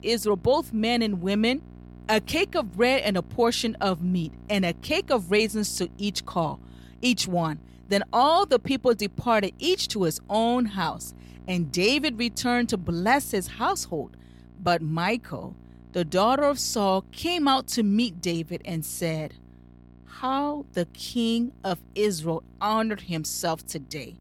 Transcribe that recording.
Israel, both men and women, a cake of bread and a portion of meat, and a cake of raisins to each call, each one. Then all the people departed, each to his own house, and David returned to bless his household. But Michael, the daughter of Saul, came out to meet David and said, How the king of Israel honored himself today,